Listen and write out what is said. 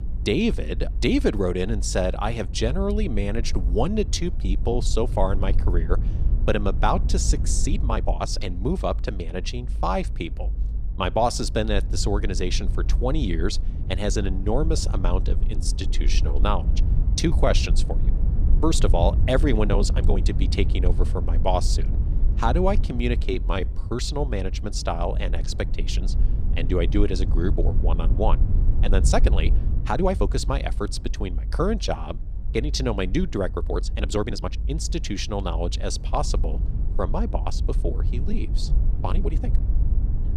David. David wrote in and said, "I have generally managed 1 to 2 people so far in my career, but I'm about to succeed my boss and move up to managing 5 people. My boss has been at this organization for 20 years and has an enormous amount of institutional knowledge. Two questions for you. First of all, everyone knows I'm going to be taking over for my boss soon. How do I communicate my personal management style and expectations, and do I do it as a group or one-on-one?" And then, secondly, how do I focus my efforts between my current job, getting to know my new direct reports, and absorbing as much institutional knowledge as possible from my boss before he leaves? Bonnie, what do you think?